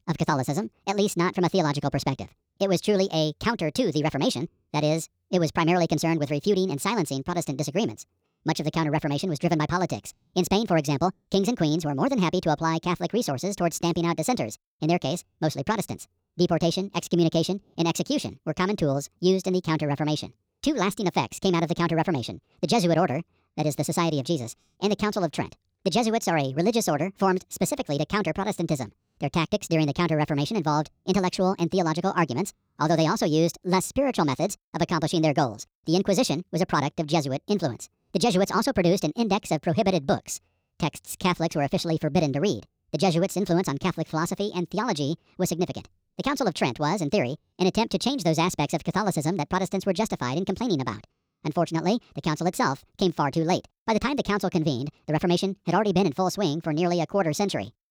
of Catholicism at least not from a theological perspective it was truly a counter to the reformation that is it was primarily concerned with refuting and silencing protestant disagreements much of the counter reformation was driven by politics in spain for example kings and queens were more than happy to apply catholic resources towards stamping out dissenters in their case mostly protestants deportation excommunication and execution were common tools used in the counter reformation Two lasting effects came out of the Counter Reformation the Jesuit Order, that is, the Society of Jesus, and the Council of Trent. The Jesuits are a religious order formed specifically to counter Protestantism. Their tactics during the Counter Reformation involved intellectual and theological arguments, although they also used less spiritual methods of accomplishing their goals. The Inquisition was a product of Jesuit influence. The Jesuits also produced an index of prohibited books. Texts Catholics were officially forbidden to read. The Jesuits' influence on Catholic philosophy and theology was significant. The Council of Trent was, in theory, an attempt to change those aspects of Catholicism that Protestants were justified in complaining about. Unfortunately, the Council itself came far too late. By the time the Council convened, the Reformation had already been in full swing for nearly a quarter century.